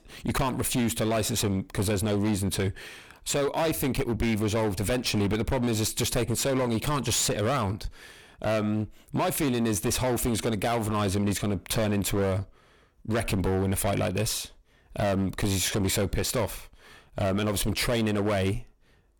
you can't refuse to license him because there's no reason to. So I think it will be resolved eventually. But the problem is, it's just taking so long, he can't just sit around. Um, My feeling is this whole thing is going to galvanize him and he's going to turn into a wrecking ball in a fight like this um, because he's just going to be so pissed off. Um, and obviously, been training away